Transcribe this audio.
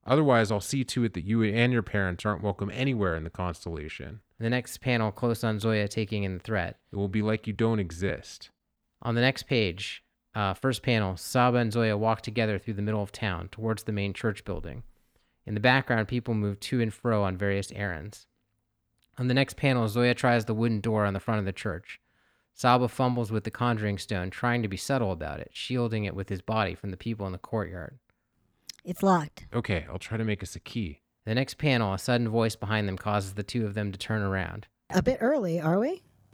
Otherwise, I'll see to it that you and your parents aren't welcome anywhere in the constellation. The next panel, close on Zoya, taking in the threat. It will be like you don't exist. On the next page, uh, first panel, Saba and Zoya walk together through the middle of town towards the main church building. In the background, people move to and fro on various errands. On the next panel, Zoya tries the wooden door on the front of the church. Saba fumbles with the conjuring stone, trying to be subtle about it, shielding it with his body from the people in the courtyard. It's locked. Okay, I'll try to make us a key. The next panel, a sudden voice behind them causes the two of them to turn around. A bit early, are we?